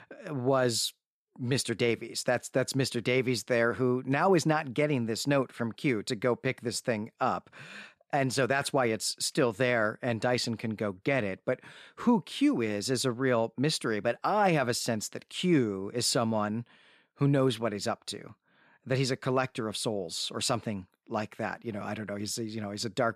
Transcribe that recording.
was Mr. Davies, that's that's Mr. Davies there, who now is not getting this note from Q to go pick this thing up, and so that's why it's still there. And Dyson can go get it, but who Q is is a real mystery. But I have a sense that Q is someone who knows what he's up to, that he's a collector of souls or something like that. You know, I don't know. He's a, you know he's a